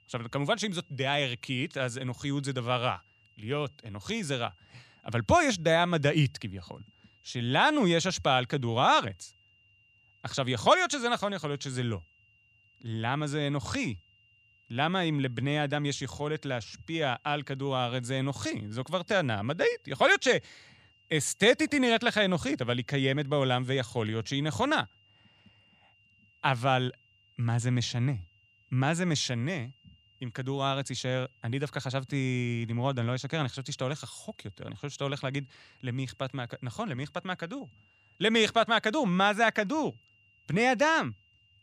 עכשיו, כמובן שאם זאת דעה ערכית, אז אנוכיות זה דבר רע. להיות אנוכי זה רע. אבל פה יש דעה מדעית, כביכול. שלנו יש השפעה על כדור הארץ. עכשיו, יכול להיות שזה נכון, יכול להיות שזה לא. למה זה אנוכי? למה אם לבני האדם יש יכולת להשפיע על כדור הארץ, זה אנוכי? זו כבר טענה מדעית. יכול להיות שאסתטית היא נראית לך אנוכית, אבל היא קיימת בעולם ויכול להיות שהיא נכונה. אבל מה זה משנה? מה זה משנה <מש אם כדור הארץ יישאר? אני דווקא חשבתי למרוד, אני לא אשקר, אני חשבתי שאתה הולך רחוק יותר, אני חושב שאתה הולך להגיד למי אכפת מה... נכון, למי אכפת מהכדור. למי אכפת מהכדור? מה זה הכדור? בני אדם.